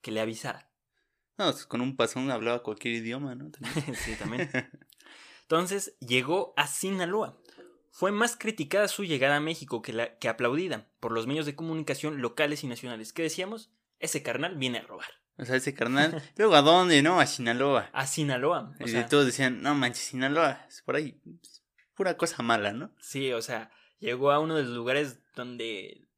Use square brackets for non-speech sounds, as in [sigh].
que le avisara. No, con un pasón hablaba cualquier idioma, ¿no? [laughs] sí, también. [laughs] Entonces, llegó a Sinaloa. Fue más criticada su llegada a México que, la, que aplaudida por los medios de comunicación locales y nacionales. ¿Qué decíamos? Ese carnal viene a robar. O sea, ese carnal. [laughs] ¿Luego a dónde, no? A Sinaloa. A Sinaloa. O y de sea... todos decían, no manches, Sinaloa, es por ahí. Es pura cosa mala, ¿no? Sí, o sea. Llegó a uno de los lugares donde